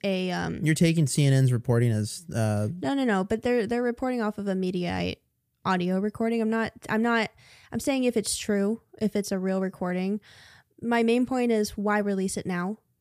a um You're taking CNN's reporting as uh No, no, no, but they're they're reporting off of a Mediate audio recording. I'm not I'm not I'm saying if it's true, if it's a real recording, my main point is why release it now?